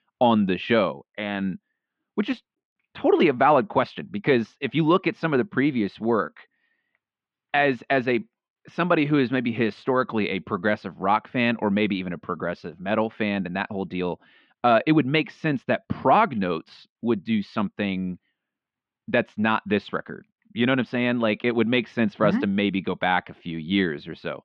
on the show, and which is totally a valid question because if you look at some of the previous work as as a somebody who is maybe historically a progressive rock fan or maybe even a progressive metal fan and that whole deal, uh, it would make sense that Prog Notes would do something that's not this record. You know what I'm saying? Like it would make sense for mm-hmm. us to maybe go back a few years or so,